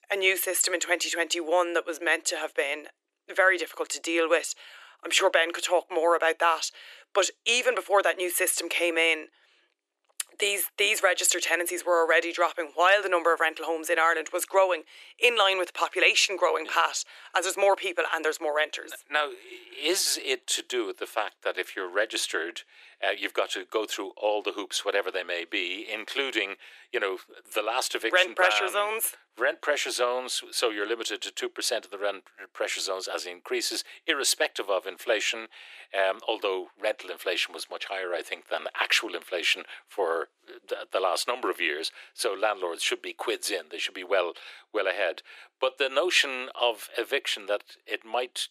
a new system in 2021 that was meant to have been very difficult to deal with. I'm sure Ben could talk more about that. But even before that new system came in, these these registered tenancies were already dropping while the number of rental homes in Ireland was growing in line with the population growing yeah. past. As there's more people and there's more renters. Now, is it to do with the fact that if you're registered, uh, you've got to go through all the hoops, whatever they may be, including you know the last eviction Rent pressure ban. zones. Rent pressure zones, so you're limited to two percent of the rent pressure zones as it increases, irrespective of inflation. Um, although rental inflation was much higher, I think, than actual inflation for the last number of years. So landlords should be quids in; they should be well, well ahead. But the notion of eviction—that it might,